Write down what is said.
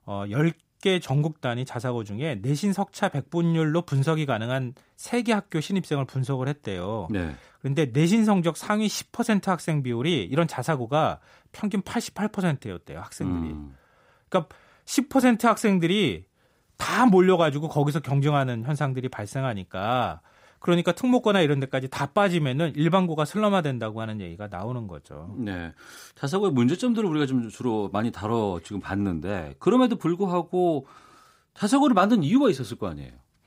어~ 열 전국 단위 자사고 중에 내신석차 1 0 0분율로 분석이 가능한 3개 학교 신입생을 분석을 했대요. 네. 그런데 내신 성적 상위 10% 학생 비율이 이런 자사고가 평균 88%였대요. 학생들이. 음. 그러니까 10% 학생들이 다 몰려가지고 거기서 경쟁하는 현상들이 발생하니까. 그러니까 특목고나 이런 데까지 다 빠지면은 일반고가 슬럼화된다고 하는 얘기가 나오는 거죠 네. 자사고의 문제점들을 우리가 좀 주로 많이 다뤄 지금 봤는데 그럼에도 불구하고 자사고를 만든 이유가 있었을 거 아니에요